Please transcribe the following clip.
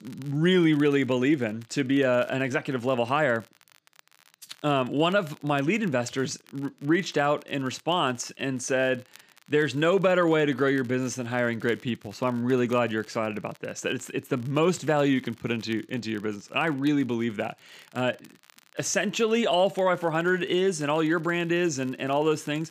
really, really believe in to be a, an executive level hire. Um, one of my lead investors r- reached out in response and said, There's no better way to grow your business than hiring great people. So I'm really glad you're excited about this. That It's it's the most value you can put into, into your business. And I really believe that. Uh, essentially, all 4x400 4 is, and all your brand is, and, and all those things